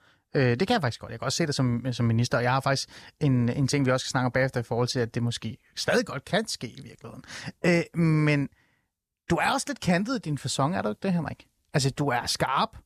Øh, det kan jeg faktisk godt. Jeg kan også se dig som, som minister, og jeg har faktisk en, en ting, vi også skal snakke om bagefter i forhold til, at det måske stadig godt kan ske i virkeligheden. Øh, men du er også lidt kantet i din fasong, er du ikke det, Henrik? Altså, du er skarp,